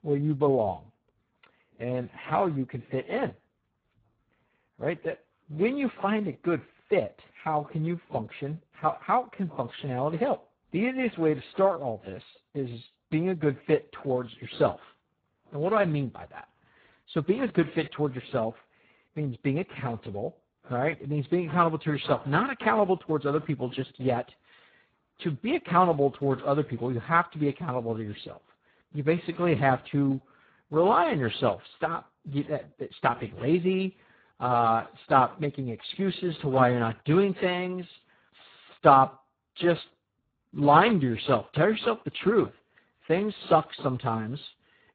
where you belong and how you can fit in right that when you find a good fit how can you function how, how can functionality help the easiest way to start all this is being a good fit towards yourself and what do i mean by that so being a good fit towards yourself means being accountable all right it means being accountable to yourself not accountable towards other people just yet to be accountable towards other people you have to be accountable to yourself you basically have to rely on yourself stop, get, stop being lazy uh stop making excuses to why you're not doing things stop just lying to yourself tell yourself the truth things suck sometimes